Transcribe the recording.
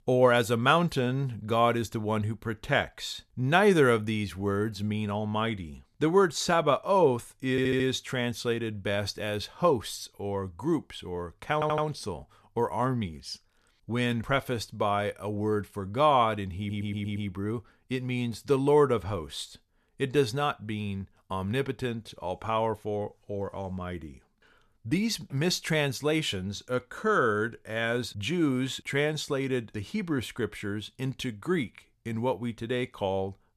Or as a mountain, God is the one who protects. Neither of these words mean Almighty. The word Sabaoth is translated best as hosts or groups or council or armies. When prefaced by a word for God in Hebrew, it means the Lord of hosts. It does not mean omnipotent, all powerful, or almighty. These mistranslations occurred as Jews translated the Hebrew scriptures into Greek in what we today call